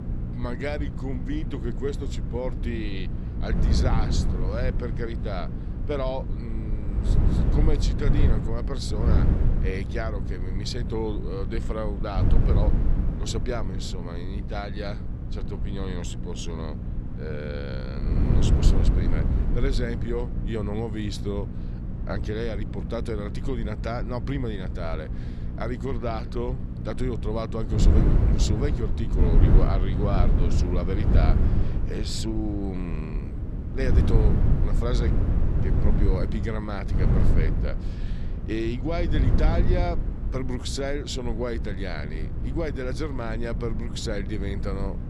magari convinto che questo ci porti al disastro, eh, per carità, però, mh, come cittadino, come persona, è chiaro che mi sento eh, defraudato, però lo sappiamo, insomma, in Italia certe opinioni non si, possono, eh, non si possono esprimere. Per esempio io non ho visto, anche lei ha riportato l'articolo di Natale, no prima di Natale, ha ricordato, tanto io ho trovato anche un suo vecchio articolo rigu- al riguardo sulla verità, e su, mh, lei ha detto una frase che è proprio epigrammatica, perfetta, e, i guai dell'Italia per Bruxelles sono guai italiani, i guai della Germania per Bruxelles diventano